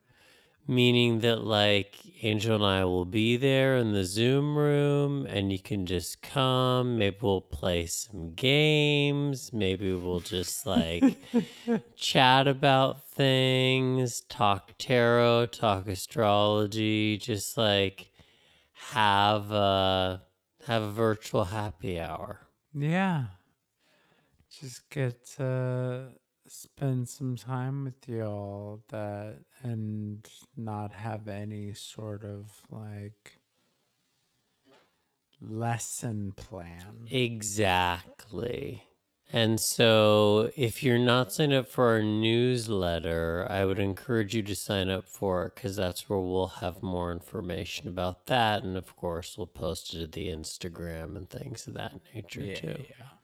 meaning that like angel and i will be there in the zoom room and you can just come maybe we'll play some games maybe we'll just like chat about things talk tarot talk astrology just like have a have a virtual happy hour yeah just get to spend some time with y'all that and not have any sort of like lesson plan exactly and so if you're not signed up for our newsletter i would encourage you to sign up for it because that's where we'll have more information about that and of course we'll post it to the instagram and things of that nature yeah, too Yeah. Uh,